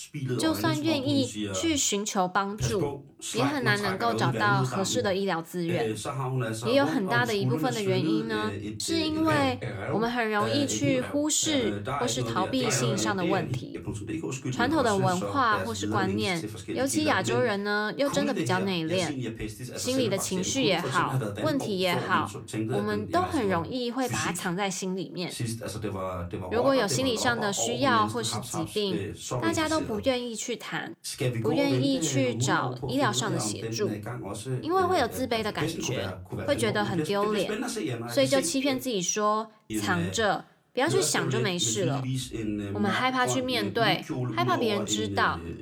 ，就算愿意去寻求帮助。也很难能够找到合适的医疗资源，也有很大的一部分的原因呢，是因为我们很容易去忽视或是逃避心理上的问题。传统的文化或是观念，尤其亚洲人呢，又真的比较内敛，心理的情绪也好，问题也好，我们都很容易会把它藏在心里面。如果有心理上的需要或是疾病，大家都不愿意去谈。不愿意去找医疗上的协助，因为会有自卑的感觉，会觉得很丢脸，所以就欺骗自己说藏着，不要去想就没事了。我们害怕去面对，害怕别人知道